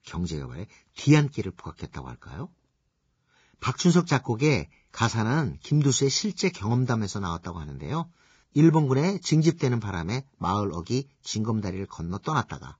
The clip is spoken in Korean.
경제개발의 뒤안길을 포착했다고 할까요? 박춘석 작곡의 가사는 김두수의 실제 경험담에서 나왔다고 하는데요. 일본군의 징집되는 바람에 마을 어기 진검다리를 건너 떠났다가